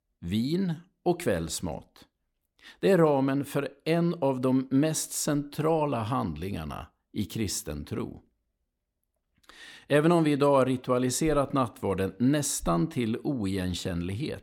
vin och kvällsmat, det är ramen för en av de mest centrala handlingarna i kristen tro. Även om vi idag har ritualiserat nattvarden nästan till